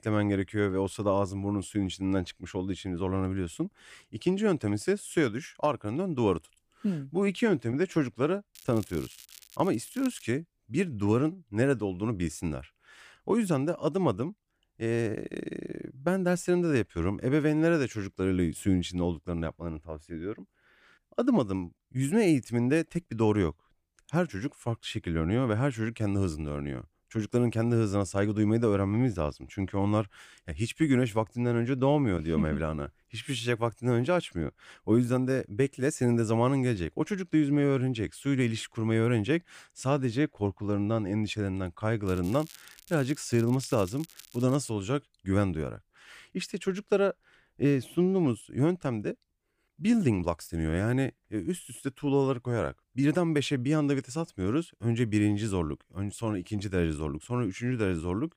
gerekiyor ve olsa da ağzın burnun suyun içinden çıkmış olduğu için zorlanabiliyorsun. İkinci yöntem ise suya düş, arkanı dön, duvarı tut. Hmm. Bu iki yöntemi de çocuklara tanıtıyoruz. Ama istiyoruz ki bir duvarın nerede olduğunu bilsinler. O yüzden de adım adım e, ee, ben derslerimde de yapıyorum. Ebeveynlere de çocuklarıyla suyun içinde olduklarını yapmalarını tavsiye ediyorum. Adım adım yüzme eğitiminde tek bir doğru yok. Her çocuk farklı şekilde örnüyor ve her çocuk kendi hızında örnüyor çocukların kendi hızına saygı duymayı da öğrenmemiz lazım. Çünkü onlar ya hiçbir güneş vaktinden önce doğmuyor diyor Mevlana. hiçbir çiçek vaktinden önce açmıyor. O yüzden de bekle, senin de zamanın gelecek. O çocuk da yüzmeyi öğrenecek, suyla ilişki kurmayı öğrenecek. Sadece korkularından, endişelerinden, kaygılarından birazcık sıyrılması lazım. Bu da nasıl olacak? Güven duyarak. İşte çocuklara e, sunduğumuz yöntemde building blocks deniyor. Yani üst üste tuğlaları koyarak birden beşe bir anda vites atmıyoruz. Önce birinci zorluk, sonra ikinci derece zorluk, sonra üçüncü derece zorluk.